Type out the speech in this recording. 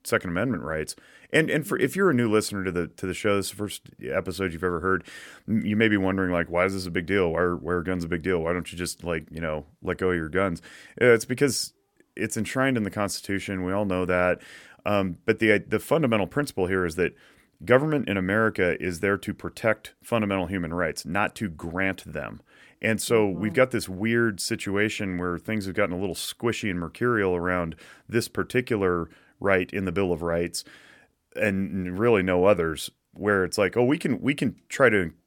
Second Amendment rights and and for if you're a new listener to the to the show this is the first episode you've ever heard you may be wondering like why is this a big deal why are, why are guns a big deal why don't you just like you know let go of your guns it's because it's enshrined in the constitution we all know that um, but the the fundamental principle here is that government in america is there to protect fundamental human rights not to grant them and so mm-hmm. we've got this weird situation where things have gotten a little squishy and mercurial around this particular right in the bill of rights and really no others where it's like oh we can we can try to